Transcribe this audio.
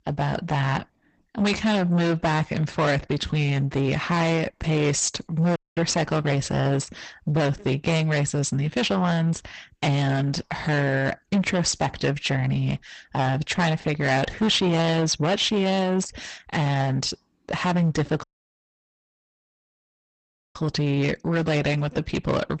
about that. And we kind of move back and forth between the high paced motorcycle races, both the gang races and the official ones, and her introspective journey of trying to figure out who she is, what she is, and having difficulty relating with the people